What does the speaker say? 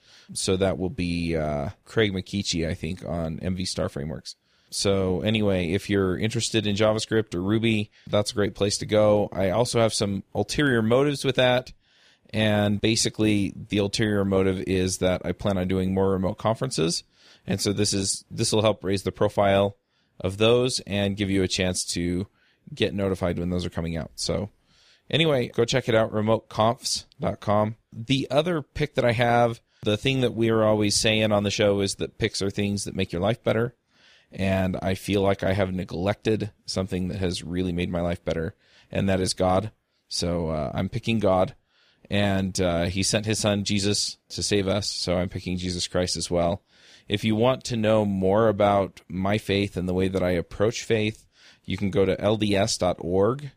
So, that will be, uh, Craig McKeechee, I think, on MV Star Frameworks. So, anyway, if you're interested in JavaScript or Ruby, that's a great place to go. I also have some ulterior motives with that. And basically, the ulterior motive is that I plan on doing more remote conferences. And so, this is, this will help raise the profile of those and give you a chance to get notified when those are coming out. So, anyway, go check it out, remoteconfs.com. The other pick that I have, the thing that we are always saying on the show is that picks are things that make your life better. And I feel like I have neglected something that has really made my life better, and that is God. So, uh, I'm picking God. And uh, he sent his son Jesus to save us. So I'm picking Jesus Christ as well. If you want to know more about my faith and the way that I approach faith, you can go to LDS.org.